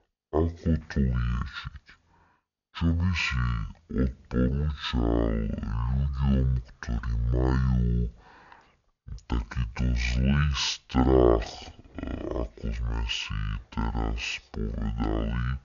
Ako to liečiť? Čo by si odporúčal ľuďom, ktorí majú takýto zlý strach, ako sme si teraz povedali,